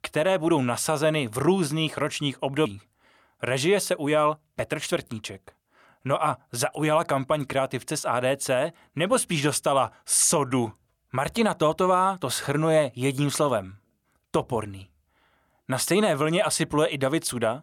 které budou nasazeny v různých ročních obdobích. Režie se ujal Petr Čtvrtníček. No a zaujala kampaň kreativce z ADC, nebo spíš dostala sodu. Martina Tótová to shrnuje jedním slovem. Toporný. Na stejné vlně asi pluje i David Suda,